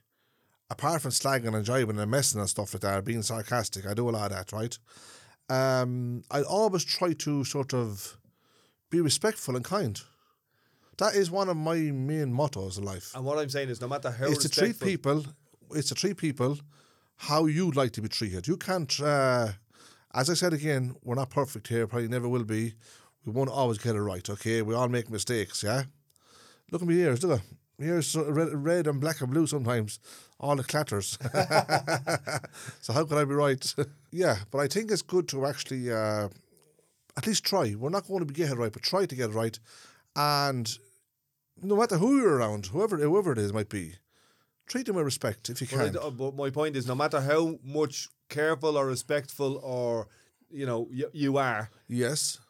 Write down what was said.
apart from slagging and jibing and messing and stuff like that, being sarcastic, I do a lot of that, right? Um, I'll always try to sort of be respectful and kind. That is one of my main mottoes in life. And what I'm saying is no matter how it's, it's to a treat stick, people, but... It's to treat people how you'd like to be treated. You can't uh, as I said again, we're not perfect here, probably never will be. We won't always get it right, okay? We all make mistakes, yeah? Look at me ears, do I? My ears are red, red and black and blue sometimes. All the clatters. so how can I be right? yeah, but I think it's good to actually uh, at least try. We're not going to be getting it right, but try to get it right and no matter who you're around whoever whoever it is might be, treat them with respect if you can. Well, I, uh, but my point is no matter how much careful or respectful or you, know, y- you are yes